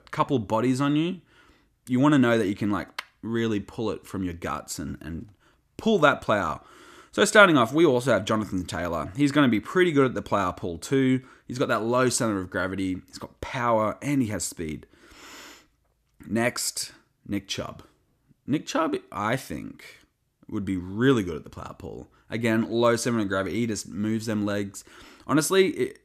a couple of bodies on you, you want to know that you can like really pull it from your guts and and pull that plow. So, starting off, we also have Jonathan Taylor. He's going to be pretty good at the plow pool, too. He's got that low centre of gravity, he's got power, and he has speed. Next, Nick Chubb. Nick Chubb, I think, would be really good at the plow pool. Again, low centre of gravity, he just moves them legs. Honestly, it,